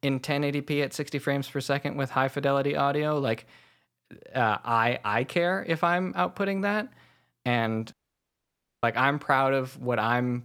in 1080p at 60 frames per second with high fidelity audio like uh, i i care if i'm outputting that and like i'm proud of what i'm